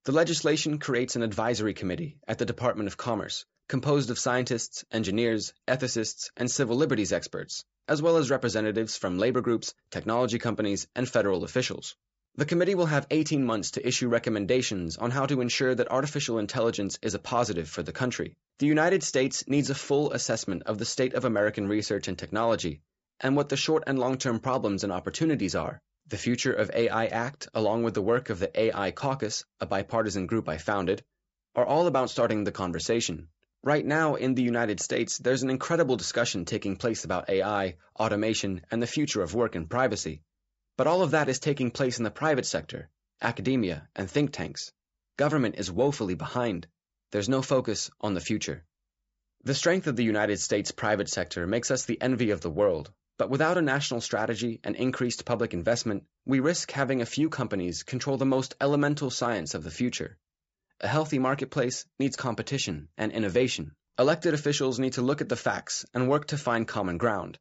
The legislation creates an advisory committee at the Department of Commerce composed of scientists, engineers, ethicists, and civil liberties experts, as well as representatives from labor groups, technology companies, and federal officials. The committee will have 18 months to issue recommendations on how to ensure that artificial intelligence is a positive for the country. The United States needs a full assessment of the state of American research and technology and what the short and long-term problems and opportunities are. The future of AI act, along with the work of the AI caucus, a bipartisan group I founded, are all about starting the conversation. Right now in the United States, there's an incredible discussion taking place about AI, automation, and the future of work and privacy. But all of that is taking place in the private sector, academia, and think tanks. Government is woefully behind. There's no focus on the future. The strength of the United States private sector makes us the envy of the world. But without a national strategy and increased public investment, we risk having a few companies control the most elemental science of the future. A healthy marketplace needs competition and innovation. Elected officials need to look at the facts and work to find common ground.